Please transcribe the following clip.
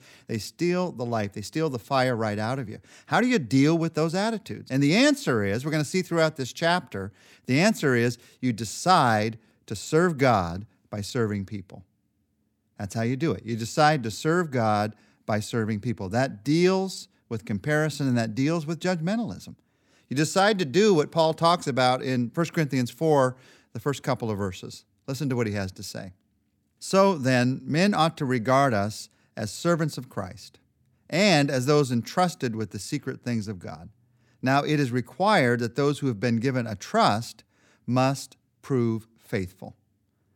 they steal the life. They steal the fire right out of you. How do you deal with those attitudes? And the answer is we're going to see throughout this chapter the answer is you decide to serve God by serving people. That's how you do it. You decide to serve God by serving people. That deals with comparison and that deals with judgmentalism. You decide to do what Paul talks about in 1 Corinthians 4, the first couple of verses listen to what he has to say so then men ought to regard us as servants of Christ and as those entrusted with the secret things of God now it is required that those who have been given a trust must prove faithful